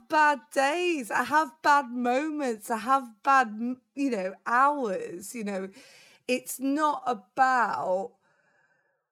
bad days, I have bad moments, I have bad, you know, hours. You know, it's not about